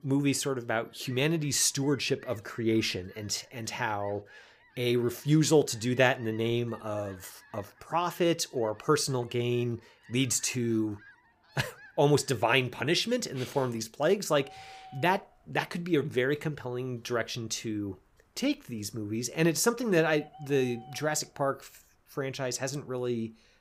movie sort of about humanity's stewardship of creation and and how a refusal to do that in the name of of profit or personal gain leads to almost divine punishment in the form of these plagues like that that could be a very compelling direction to take these movies and it's something that i the Jurassic Park f- franchise hasn't really